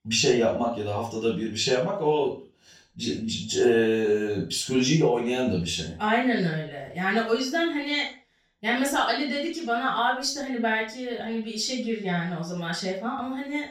bir şey yapmak ya da haftada bir bir şey yapmak o C- c- e, psikolojiyle oynayan da bir şey. Aynen öyle. Yani o yüzden hani yani mesela Ali dedi ki bana abi işte hani belki hani bir işe gir yani o zaman şey falan ama hani